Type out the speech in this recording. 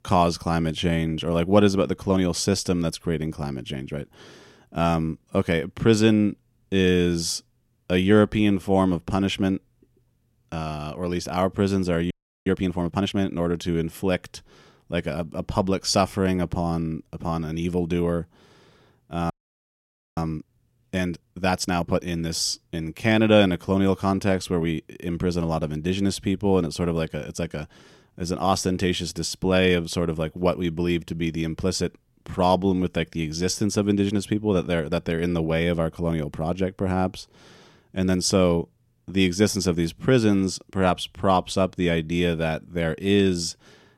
cause climate change or like what is it about the colonial system that's creating climate change, right? Um, okay, prison is a European form of punishment. Uh, or at least our prisons are a european form of punishment in order to inflict like a, a public suffering upon upon an evildoer um, and that's now put in this in canada in a colonial context where we imprison a lot of indigenous people and it's sort of like a it's like a it's an ostentatious display of sort of like what we believe to be the implicit problem with like the existence of indigenous people that they're that they're in the way of our colonial project perhaps and then so the existence of these prisons perhaps props up the idea that there is